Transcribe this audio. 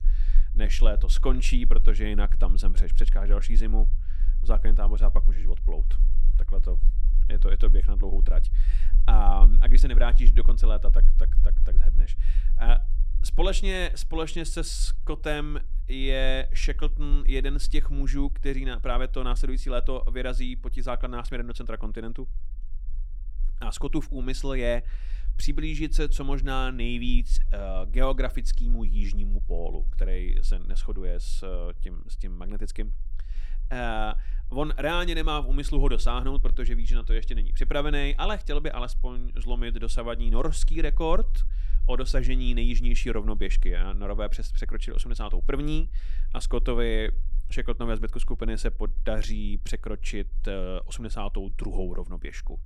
než léto skončí, protože jinak tam zemřeš. Přečkáš další zimu, v základní táboře a pak můžeš odplout. Takhle to je to, je to běh na dlouhou trať. A, a když se nevrátíš do konce léta, tak, tak, tak, tak zhebneš. A společně, společně se kotem je Shackleton jeden z těch mužů, kteří právě to následující léto vyrazí pod základná směrem do centra kontinentu. A Scottův úmysl je přiblížit se co možná nejvíc uh, geografickému jižnímu pólu, který se neschoduje s, uh, tím, s tím magnetickým. Uh, on reálně nemá v úmyslu ho dosáhnout, protože ví, že na to ještě není připravený, ale chtěl by alespoň zlomit dosavadní norský rekord o dosažení nejjižnější rovnoběžky. Norové přes překročili 81. a Scottovi Šekotnové zbytku skupiny se podaří překročit 82. rovnoběžku.